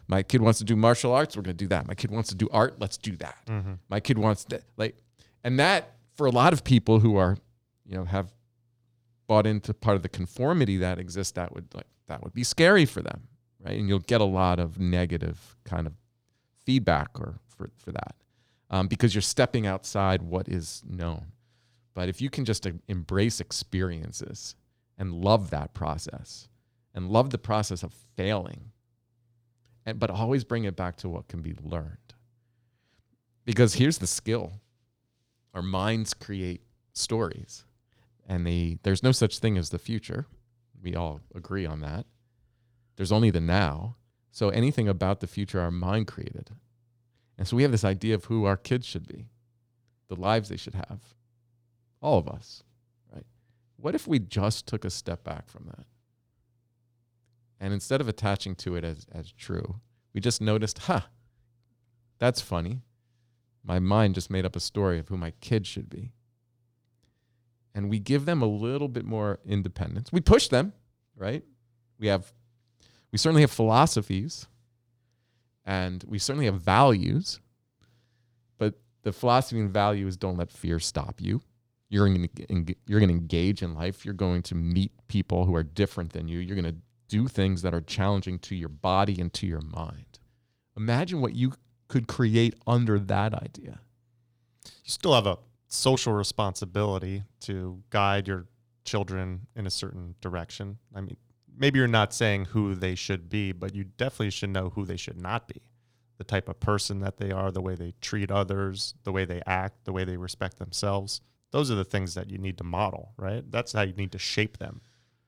my kid wants to do martial arts we're going to do that my kid wants to do art let's do that mm-hmm. my kid wants to like and that for a lot of people who are you know have bought into part of the conformity that exists that would like that would be scary for them right and you'll get a lot of negative kind of feedback or for for that um, because you're stepping outside what is known but if you can just uh, embrace experiences and love that process and love the process of failing, and but always bring it back to what can be learned. Because here's the skill: our minds create stories, and the, there's no such thing as the future. We all agree on that. There's only the now. So anything about the future, our mind created, and so we have this idea of who our kids should be, the lives they should have. All of us, right? What if we just took a step back from that? and instead of attaching to it as, as true we just noticed huh that's funny my mind just made up a story of who my kid should be and we give them a little bit more independence we push them right we have we certainly have philosophies and we certainly have values but the philosophy and value is don't let fear stop you you're, you're going to engage in life you're going to meet people who are different than you you're going to do things that are challenging to your body and to your mind. Imagine what you could create under that idea. You still have a social responsibility to guide your children in a certain direction. I mean, maybe you're not saying who they should be, but you definitely should know who they should not be. The type of person that they are, the way they treat others, the way they act, the way they respect themselves. Those are the things that you need to model, right? That's how you need to shape them.